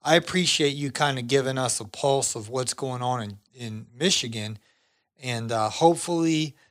I appreciate you kind of giving us a pulse of what's going on in in Michigan, and uh, hopefully